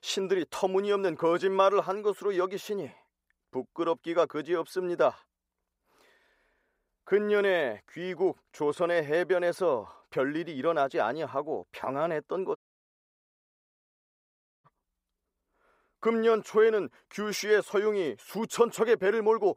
신들이 터무니없는 거짓말을 한 것으로 여기시니 부끄럽기가 그지없습니다. 근년에 귀국 조선의 해변에서 별일이 일어나지 아니하고 평안했던 것은 금년 초에는 규슈의 서용이 수천척의 배를 몰고